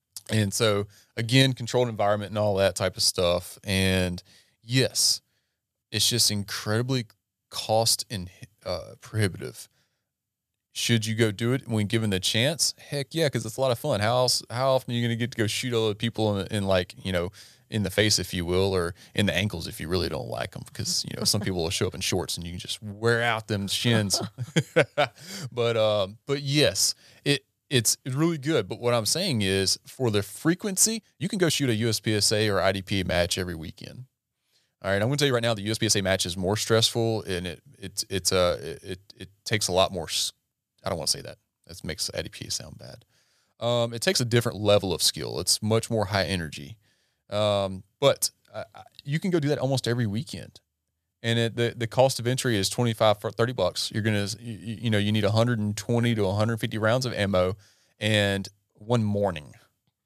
and so again controlled environment and all that type of stuff and yes it's just incredibly cost and in, uh, prohibitive should you go do it when given the chance heck yeah because it's a lot of fun how, else, how often are you gonna get to go shoot other people in, in like you know in the face if you will or in the ankles if you really don't like them because you know some people will show up in shorts and you can just wear out them shins. but um uh, but yes, it it's really good, but what I'm saying is for the frequency, you can go shoot a USPSA or IDP match every weekend. All right, I'm going to tell you right now the USPSA match is more stressful and it it's it's a it it takes a lot more I don't want to say that. that makes IDP sound bad. Um, it takes a different level of skill. It's much more high energy. Um, but I, I, you can go do that almost every weekend. And it, the, the cost of entry is 25 for 30 bucks. You're going to, you, you know, you need 120 to 150 rounds of ammo and one morning. Mm-hmm.